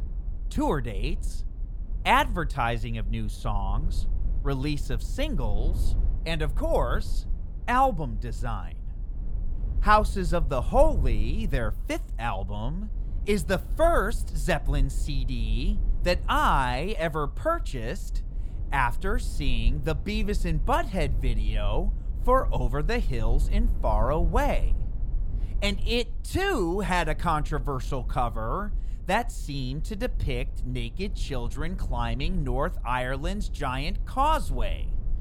tour dates, advertising of new songs, release of singles, and of course, Album design. Houses of the Holy, their fifth album, is the first Zeppelin CD that I ever purchased after seeing the Beavis and Butthead video for Over the Hills in Far Away. And it too had a controversial cover that seemed to depict naked children climbing North Ireland's giant causeway,